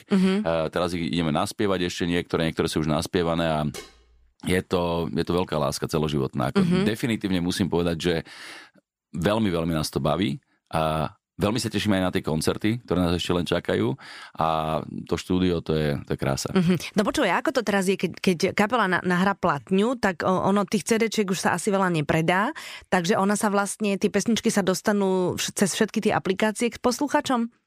Mm-hmm. Teraz ich ideme naspievať ešte niektoré, niektoré sú už naspievané a je to, je to veľká láska celoživotná. Mm-hmm. Definitívne musím povedať, že veľmi, veľmi nás to baví a Veľmi sa tešíme aj na tie koncerty, ktoré nás ešte len čakajú a to štúdio to je to je krása. Mm-hmm. No poču, ako to teraz je, keď, keď kapela nahrá platňu, tak ono tých CD už sa asi veľa nepredá, takže ona sa vlastne tie pesničky sa dostanú vš- cez všetky tie aplikácie k posluchačom.